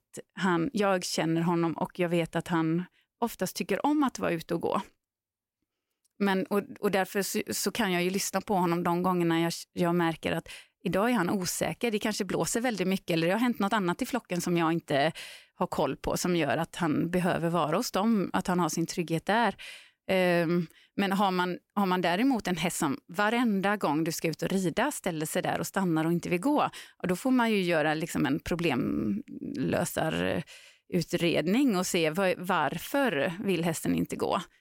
han, jag känner honom och jag vet att han oftast tycker om att vara ute och gå. Men, och, och därför så, så kan jag ju lyssna på honom de gångerna jag, jag märker att idag är han osäker, det kanske blåser väldigt mycket eller det har hänt något annat i flocken som jag inte har koll på som gör att han behöver vara hos dem, att han har sin trygghet där. Men har man, har man däremot en häst som varenda gång du ska ut och rida ställer sig där och stannar och inte vill gå, och då får man ju göra liksom en problemlösarutredning och se var, varför vill hästen inte gå.